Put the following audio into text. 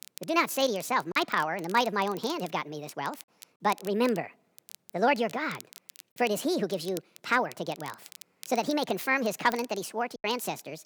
but do not say to yourself my power and the might of my own hand have gotten me this wealth but remember the lord your god for it is he who gives you power to get wealth so that he may confirm his covenant that he swore to your ancestors